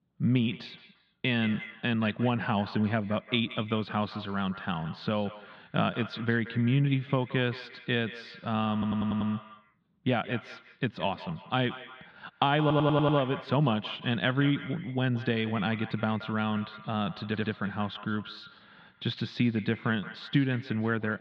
meet in and like one house, and we have about eight of those houses around town. So uh, it's very community focused. It's, um, yeah, it's it's awesome. I I love it so much. And every Wednesday when I get to bounce around uh, to different house groups, just to see the different students and where they're